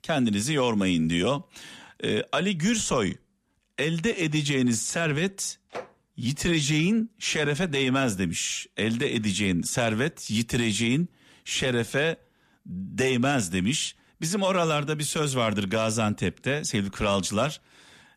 kendinizi yormayın diyor. Ali Gürsoy, elde edeceğiniz servet yitireceğin şerefe değmez demiş. Elde edeceğin servet yitireceğin şerefe değmez demiş. Bizim oralarda bir söz vardır Gaziantep'te sevgili kralcılar.